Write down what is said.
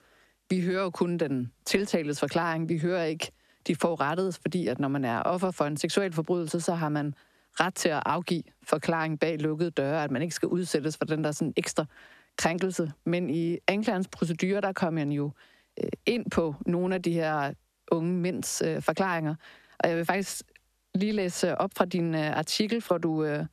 vi hører jo kun den tiltaltes forklaring, vi hører ikke de forrettede, fordi at når man er offer for en seksuel forbrydelse, så har man ret til at afgive forklaring bag lukkede døre, at man ikke skal udsættes for den der sådan ekstra Krænkelse. Men i anklagerens procedurer, der kom han jo ind på nogle af de her unge mænds forklaringer. Og jeg vil faktisk lige læse op fra din artikel, hvor du